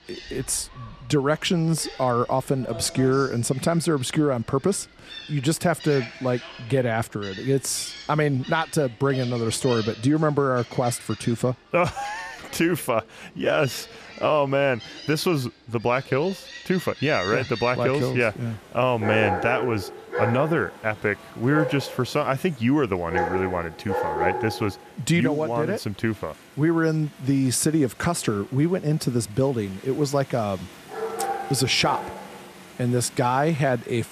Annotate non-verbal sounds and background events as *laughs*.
it, its directions are often obscure and sometimes they're obscure on purpose you just have to like get after it it's i mean not to bring another story but do you remember our quest for tufa *laughs* Tufa, yes. Oh man, this was the Black Hills tufa. Yeah, right. Yeah, the Black, Black Hills. Hills yeah. yeah. Oh man, that was another epic. We were just for some. I think you were the one who really wanted tufa, right? This was. Do you, you, know, you know what wanted did some tufa? We were in the city of Custer. We went into this building. It was like a, it was a shop, and this guy had a